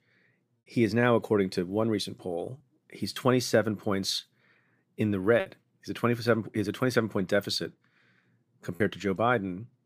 he is now, according to one recent poll, he's 27 points in the red. He's a he's a 27 point deficit compared to Joe Biden